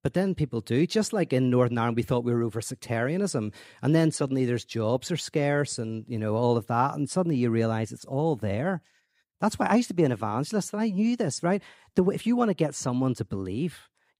But then people do, just like in Northern Ireland, we thought we were over sectarianism. And then suddenly there's jobs are scarce and, you know, all of that. And suddenly you realize it's all there. That's why I used to be an evangelist and I knew this, right? If you want to get someone to believe,